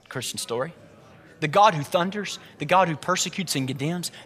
the Christian story. The God who thunders, the God who persecutes and condemns,